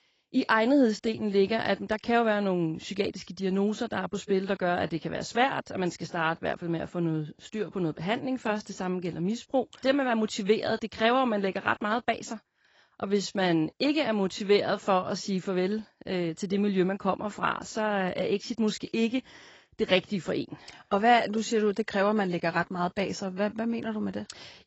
I egnethedsdelen ligger, at der kan jo være nogle psykiatriske diagnoser, der er på spil, der gør, at det kan være svært, at man skal starte i hvert fald med at få noget styr på noget behandling først. Det samme gælder misbrug. Det med at være motiveret, det kræver, at man lægger ret meget bag sig. Og hvis man ikke er motiveret for at sige farvel øh, til det miljø, man kommer fra, så er exit måske ikke det rigtige for en. Og hvad, du siger, du, det kræver, at man lægger ret meget bag sig. Hvad, hvad, mener du med det?